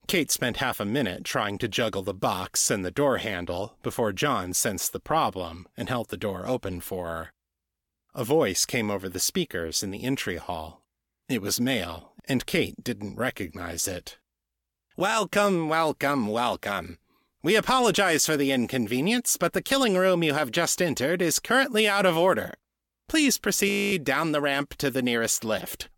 Kate spent half a minute trying to juggle the box and the door handle before John sensed the problem and held the door open for her. A voice came over the speakers in the entry hall. It was male, and Kate didn't recognize it. Welcome, welcome, welcome, We apologize for the inconvenience, but the killing room you have just entered is currently out of order. Please proceed down the ramp to the nearest lift,